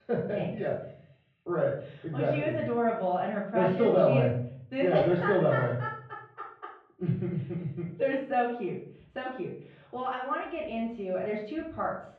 yeah, right. Exactly. Well, she was adorable and her precious they're still that cheese- way. Yeah, they're still that way. they're so cute. So cute. Well, I want to get into. There's two parts